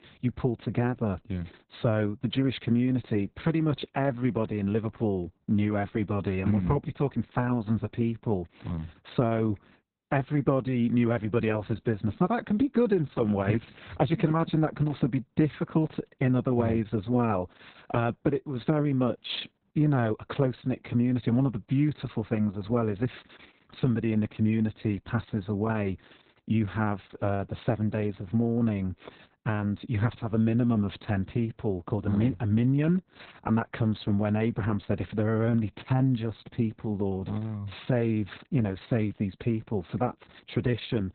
you pull together. Yeah. So the Jewish community, pretty much everybody in Liverpool knew everybody, and mm. we're probably talking thousands of people. Wow. So. Everybody knew everybody else's business. Now, that can be good in some ways. As you can imagine, that can also be difficult in other ways as well. Uh, but it was very much, you know, a close knit community. And one of the beautiful things as well is if somebody in the community passes away, you have uh, the seven days of mourning and you have to have a minimum of 10 people called a, wow. min, a minion and that comes from when abraham said if there are only 10 just people lord wow. save you know save these people so that's tradition